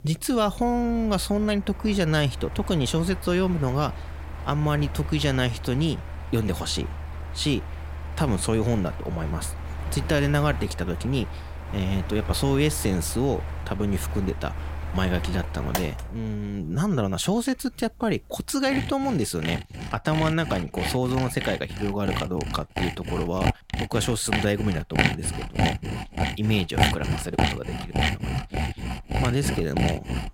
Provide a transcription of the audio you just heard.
実は本がそんなに得意じゃない人、特に小説を読むのがあんまり得意じゃない人に読んでほしいし、多分そういう本だと思います。ツイッターで流れてきた時に、えー、っと、やっぱそういうエッセンスを多分に含んでた前書きだったので、うん、なんだろうな、小説ってやっぱりコツがいると思うんですよね。頭の中にこう想像の世界が広がるかどうかっていうところは、僕は小説の醍醐味だと思うんですけれども、イメージを膨らませることができるっていうのがね。まあですけれども